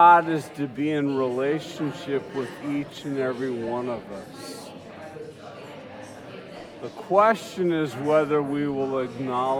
is to be in relationship with each and every one of us. The question is whether we will